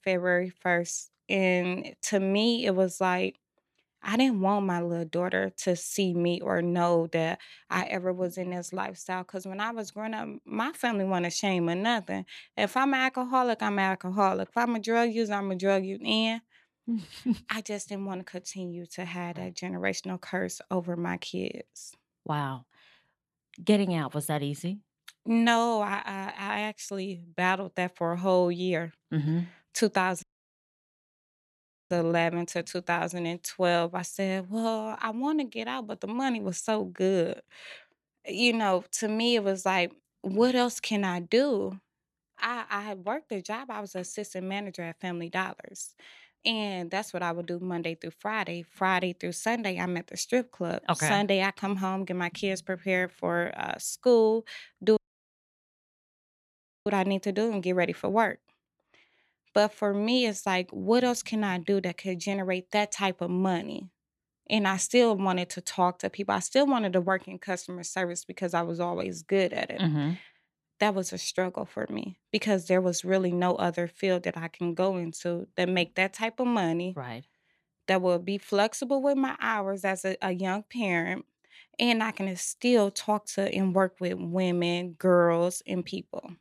February first, and to me, it was like. I didn't want my little daughter to see me or know that I ever was in this lifestyle. Because when I was growing up, my family wanted not ashamed of nothing. If I'm an alcoholic, I'm an alcoholic. If I'm a drug user, I'm a drug user. And I just didn't want to continue to have that generational curse over my kids. Wow. Getting out, was that easy? No, I, I, I actually battled that for a whole year. Mm hmm. 2011 to 2012, I said, Well, I want to get out, but the money was so good. You know, to me, it was like, What else can I do? I had I worked a job, I was an assistant manager at Family Dollars. And that's what I would do Monday through Friday. Friday through Sunday, I'm at the strip club. Okay. Sunday, I come home, get my kids prepared for uh, school, do what I need to do, and get ready for work. But for me, it's like, what else can I do that could generate that type of money? And I still wanted to talk to people. I still wanted to work in customer service because I was always good at it. Mm-hmm. That was a struggle for me because there was really no other field that I can go into that make that type of money. Right. That will be flexible with my hours as a, a young parent. And I can still talk to and work with women, girls, and people